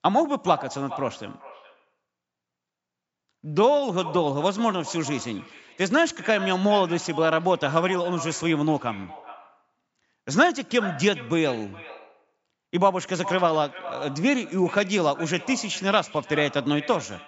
а мог бы плакаться над прошлым. Долго-долго, возможно, всю жизнь. Ты знаешь, какая у меня молодость и была работа? Говорил он уже своим внукам, знаете, кем дед был? И бабушка закрывала двери и уходила. Уже тысячный раз повторяет одно и то же.